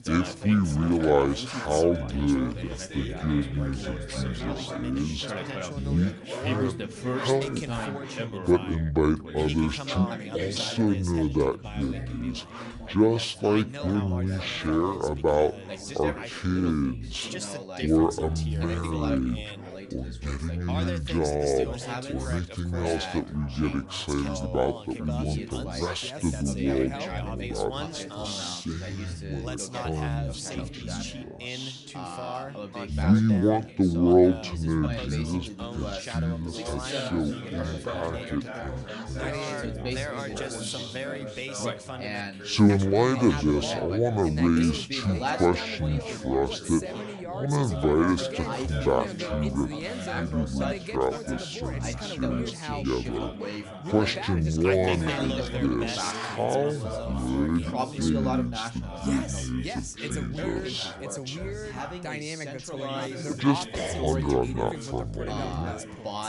if we realize how good the good news of Jesus is, we can't help but invite others to also know that good news. Just like when we share about our kids or a marriage or getting a new job or anything else that we get excited about that we want the rest of the world to know about, it's the same when it comes to Jesus. We want the world to know Jesus because Jesus has so impacted and transformed us. So, in light of this, I want to raise two questions for us that I want to invite us to come back to repeatedly throughout this sermon series together. Question one is this How good is the good news of Jesus to me? Just ponder on that for a moment. I mean,